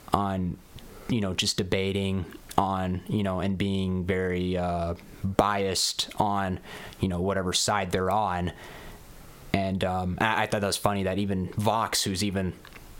on, you know, just debating on, you know, and being very uh, biased on, you know, whatever side they're on. And um, I-, I thought that was funny that even Vox, who's even